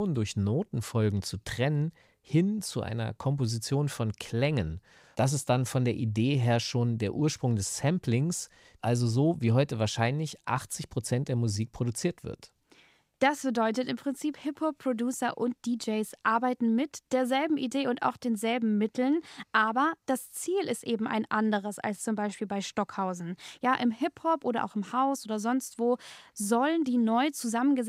durch Notenfolgen zu trennen. Hin zu einer Komposition von Klängen. Das ist dann von der Idee her schon der Ursprung des Samplings, also so wie heute wahrscheinlich 80 Prozent der Musik produziert wird. Das bedeutet im Prinzip, Hip-Hop-Producer und DJs arbeiten mit derselben Idee und auch denselben Mitteln, aber das Ziel ist eben ein anderes als zum Beispiel bei Stockhausen. Ja, im Hip-Hop oder auch im Haus oder sonst wo sollen die neu